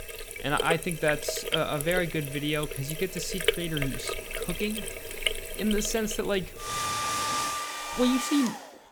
and I think that's a, a very good video because you get to see creators cooking in the sense that, like, when you see